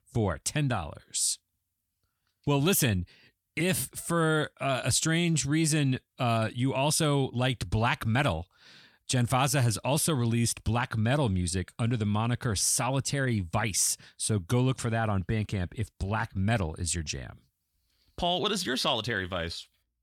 for $10. Well, listen, if for a strange reason uh, you also liked black metal, Genfaza has also released black metal music under the moniker Solitary Vice. So go look for that on Bandcamp if black metal is your jam. Paul, what is your Solitary Vice?